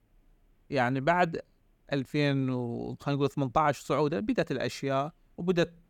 يعني بعد 2018 صعودا بدات الاشياء وبدات